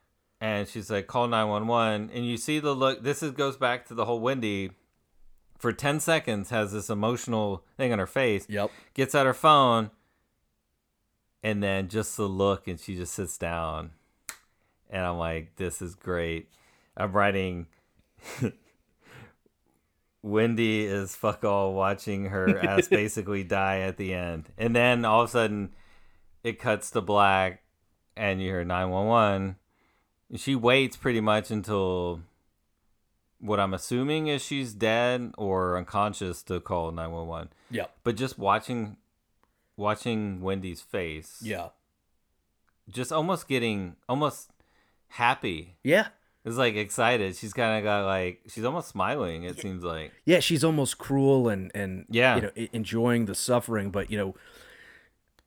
And she's like, call nine one one and you see the look. This is goes back to the whole Wendy for ten seconds has this emotional thing on her face. Yep. Gets out her phone and then just the look and she just sits down. And I'm like, This is great. I'm writing Wendy is fuck all watching her ass basically die at the end. And then all of a sudden it cuts to black and you hear nine one one she waits pretty much until what I'm assuming is she's dead or unconscious to call nine one one yeah but just watching watching Wendy's face yeah just almost getting almost happy yeah it's like excited she's kind of got like she's almost smiling it yeah. seems like yeah she's almost cruel and and yeah you know enjoying the suffering but you know